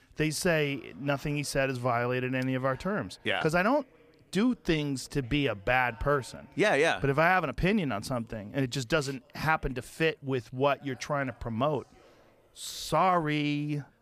they say nothing he said is violated in any of our terms yeah because i don't do things to be a bad person. Yeah, yeah. But if I have an opinion on something and it just doesn't happen to fit with what you're trying to promote, sorry.